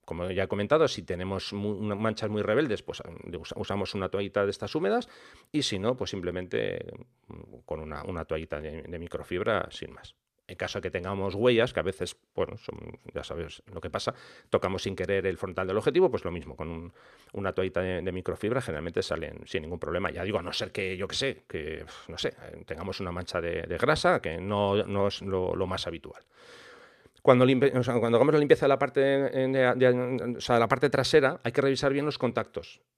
Como ya he comentado, si tenemos manchas muy rebeldes, pues usamos una toallita de estas húmedas, y si no, pues simplemente con una, una toallita de microfibra sin más. En caso de que tengamos huellas, que a veces, bueno, son, ya sabes lo que pasa, tocamos sin querer el frontal del objetivo, pues lo mismo, con un, una toallita de, de microfibra generalmente salen sin ningún problema. Ya digo, a no ser que yo qué sé, que no sé, tengamos una mancha de, de grasa, que no, no es lo, lo más habitual. Cuando hagamos o sea, la limpieza de la parte, de, de, de, de, o sea, la parte trasera, hay que revisar bien los contactos.